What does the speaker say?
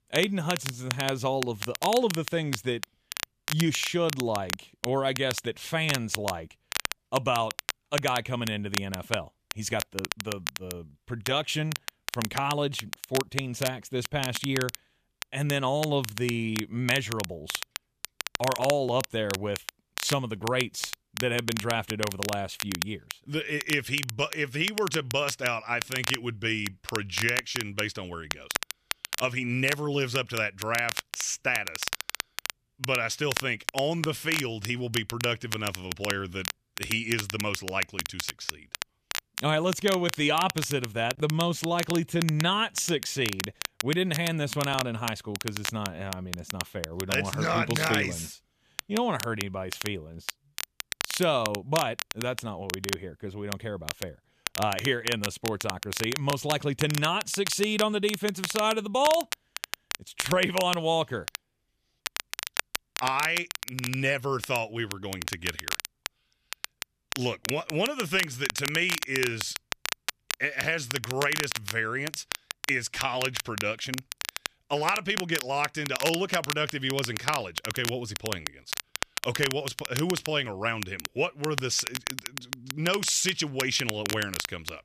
Aiden Hutchinson has all of the all of the things that you should like, or I guess that fans like about a guy coming into the NFL. He's got the the, the production from college, 14 sacks this past year, and then all of the measurables are all up there with some of the greats that have been drafted over the last few years the, if, he, if he were to bust out i think it would be projection based on where he goes of he never lives up to that draft status but i still think on the field he will be productive enough of a player that he is the most likely to succeed all right let's go with the opposite of that the most likely to not succeed we didn't hand this one out in high school because it's not. I mean, it's not fair. We don't want to hurt people's nice. feelings. You don't want to hurt anybody's feelings. So, but that's not what we do here because we don't care about fair. Uh, here in the sportsocracy, most likely to not succeed on the defensive side of the ball, it's Trayvon Walker. I never thought we were going to get here. Look, one of the things that to me is it has the greatest variance. Is college production a lot of people get locked into? Oh, look how productive he was in college. Okay, what was he playing against? Okay, what was who was playing around him? What were the no situational awareness comes up